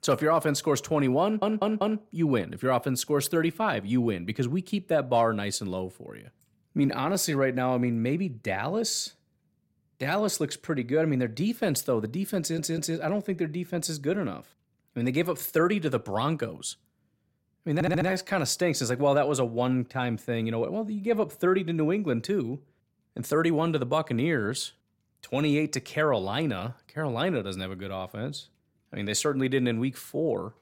So if your offense scores 21, you win. If your offense scores 35, you win because we keep that bar nice and low for you. I mean, honestly, right now, I mean, maybe Dallas? Dallas looks pretty good. I mean, their defense, though, the defense is, I don't think their defense is good enough. I mean, they gave up 30 to the Broncos. I mean, that kind of stinks. It's like, well, that was a one time thing. You know Well, you gave up 30 to New England, too, and 31 to the Buccaneers. 28 to Carolina. Carolina doesn't have a good offense. I mean, they certainly didn't in Week Four.